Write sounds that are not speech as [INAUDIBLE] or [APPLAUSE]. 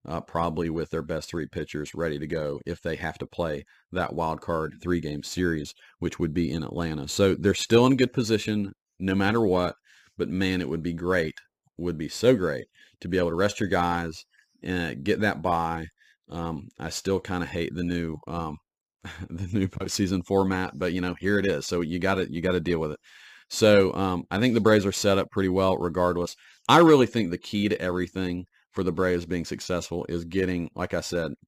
uh, probably with their best three pitchers ready to go if they have to play that wild card three game series, which would be in Atlanta. So they're still in good position, no matter what. But man, it would be great. Would be so great to be able to rest your guys. And get that by. Um, I still kind of hate the new um, [LAUGHS] the new postseason format, but you know here it is. So you got to you got to deal with it. So um, I think the Braves are set up pretty well, regardless. I really think the key to everything for the Braves being successful is getting, like I said,